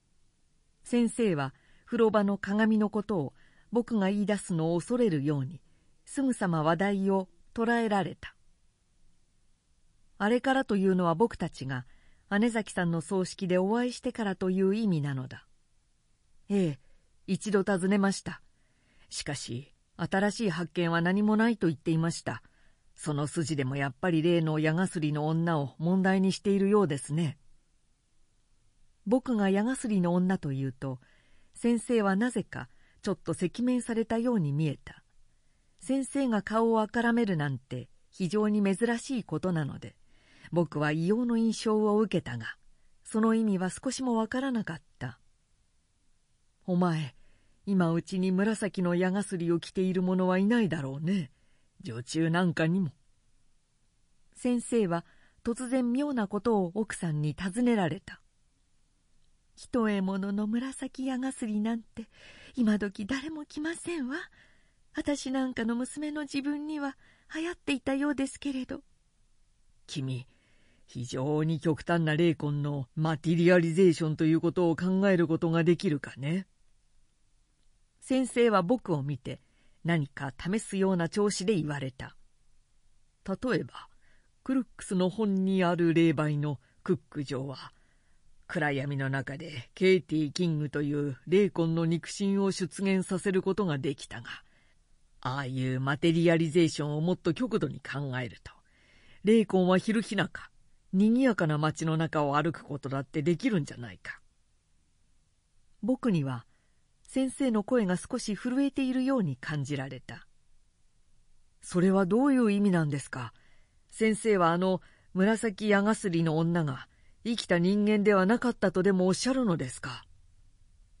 先生は風呂場の鏡のことを僕が言い出すのを恐れるようにすぐさま話題を捉えられたあれからというのは僕たちが姉崎さんの葬式でお会いしてからという意味なのだええ一度尋ねましたしかし新しい発見は何もないと言っていましたその筋でもやっぱり例の矢がすりの女を問題にしているようですね僕が矢がすりの女と言うと、先生はなぜかちょっと赤面されたように見えた。先生が顔を赤らめるなんて非常に珍しいことなので、僕は異様の印象を受けたが、その意味は少しもわからなかった。お前、今うちに紫の矢がすりを着ているものはいないだろうね。女中なんかにも。先生は突然妙なことを奥さんに尋ねられた。人とものの紫矢がすりなんて今時どきも来ませんわ。私なんかの娘の自分には流行っていたようですけれど。君、非常に極端な霊魂のマティリアリゼーションということを考えることができるかね。先生は僕を見て何か試すような調子で言われた。例えばクルックスの本にある霊媒のクックじは。暗闇の中でケイティ・キングという霊魂の肉親を出現させることができたがああいうマテリアリゼーションをもっと極度に考えると霊魂は昼日中にぎやかな街の中を歩くことだってできるんじゃないか僕には先生の声が少し震えているように感じられた「それはどういう意味なんですか先生はあの紫矢がすりの女が」生きた人間ではなかったとでもおっしゃるのですか